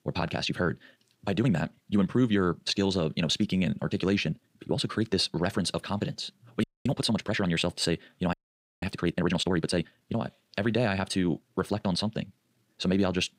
or podcasts you've heard by doing that. You improve your skills of you know speaking and articulation. But you also create this reference of confidence. Well, you don't put so much pressure on yourself to say you know I have to create an original story, but say you know what every day I have to reflect on something. So maybe I'll just